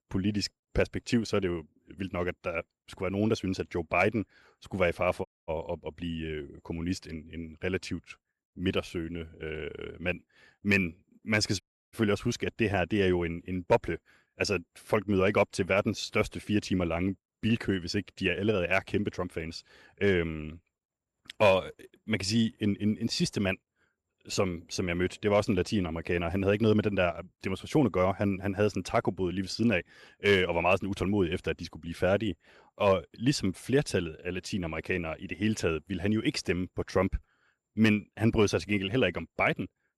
politisk perspektiv, så er det jo vildt nok, at der skulle være nogen, der synes at Joe Biden skulle være i far for at, at blive kommunist, en, en relativt midtersøgende øh, mand. Men man skal selvfølgelig også huske, at det her, det er jo en, en boble. Altså, folk møder ikke op til verdens største fire timer lange bilkø, hvis ikke de er, allerede er kæmpe Trump-fans. Øh, og man kan sige, en, en, en sidste mand, som, som jeg mødte, det var også en latinamerikaner. Han havde ikke noget med den der demonstration at gøre. Han, han havde sådan en -bod lige ved siden af, øh, og var meget sådan utålmodig efter, at de skulle blive færdige. Og ligesom flertallet af latinamerikanere i det hele taget, ville han jo ikke stemme på Trump. Men han brød sig til gengæld heller ikke om Biden,